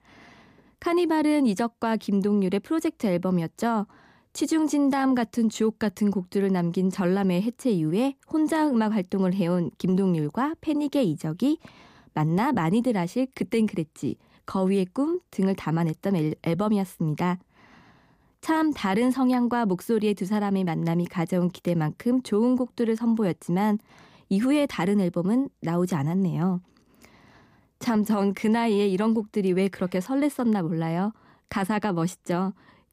카니발은 이적과 김동률의 프로젝트 앨범이었죠. 치중진담 같은 주옥 같은 곡들을 남긴 전남의 해체 이후에 혼자 음악 활동을 해온 김동률과 패닉의 이적이 만나 많이들 아실 그땐 그랬지. 거위의 꿈 등을 담아냈던 앨범이었습니다. 참, 다른 성향과 목소리의 두 사람의 만남이 가져온 기대만큼 좋은 곡들을 선보였지만, 이후에 다른 앨범은 나오지 않았네요. 참, 전그 나이에 이런 곡들이 왜 그렇게 설렜었나 몰라요. 가사가 멋있죠?